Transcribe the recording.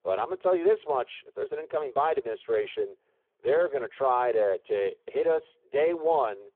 But I'm going to tell you this much if there's an incoming Biden administration, they're going to try to, to hit us day one